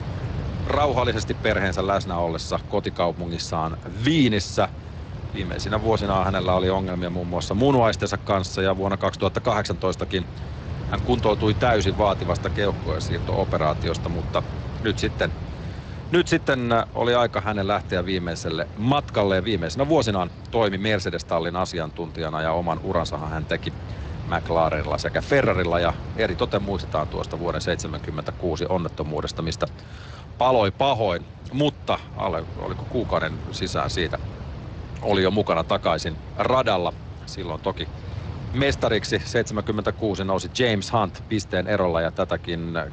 rauhallisesti perheensä läsnä ollessa kotikaupungissaan Viinissä. Viimeisinä vuosina hänellä oli ongelmia muun muassa munuaistensa kanssa ja vuonna 2018kin hän kuntoutui täysin vaativasta keuhkojen operaatiosta mutta nyt sitten nyt sitten oli aika hänen lähteä viimeiselle matkalle ja viimeisenä vuosinaan toimi Mercedes-Tallin asiantuntijana ja oman uransahan hän teki McLarenilla sekä Ferrarilla ja eri toten muistetaan tuosta vuoden 76 onnettomuudesta, mistä paloi pahoin, mutta oliko kuukauden sisään siitä, oli jo mukana takaisin radalla silloin toki. Mestariksi 76 nousi James Hunt pisteen erolla ja tätäkin